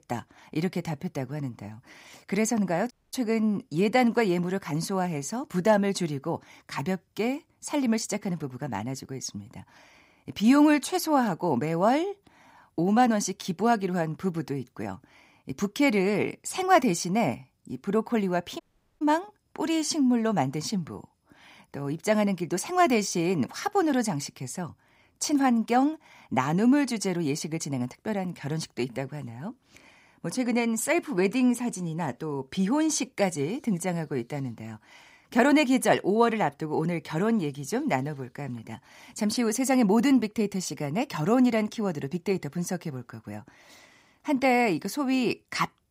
이렇게 답했다고 하는데요. 그래서인가요? 최근 예단과 예물을 간소화해서 부담을 줄이고 가볍게 살림을 시작하는 부부가 많아지고 있습니다. 비용을 최소화하고 매월 5만원씩 기부하기로 한 부부도 있고요. 부케를 생화 대신에 이 브로콜리와 피망, 뿌리 식물로 만든 신부, 또 입장하는 길도 생화 대신 화분으로 장식해서 친환경, 나눔을 주제로 예식을 진행한 특별한 결혼식도 있다고 하나요? 뭐 최근엔 셀프 웨딩 사진이나 또 비혼식까지 등장하고 있다는데요. 결혼의 계절 5월을 앞두고 오늘 결혼 얘기 좀 나눠볼까 합니다. 잠시 후 세상의 모든 빅데이터 시간에 결혼이란 키워드로 빅데이터 분석해볼 거고요. 한때 이 소위